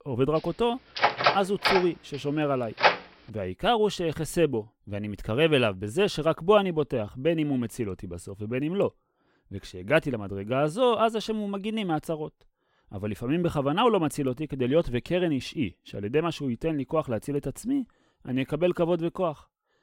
עובד רק אותו, אז הוא צורי, ששומר עליי. והעיקר הוא שאכסה בו, ואני מתקרב אליו בזה שרק בו אני בוטח, בין אם הוא מציל אותי בסוף ובין אם לא. וכשהגעתי למדרגה הזו, אז השם הוא מגיני מהצרות. אבל לפעמים בכוונה הוא לא מציל אותי כדי להיות וקרן אישי, שעל ידי מה שהוא ייתן לי כוח להציל את עצמי, אני אקבל כבוד וכוח.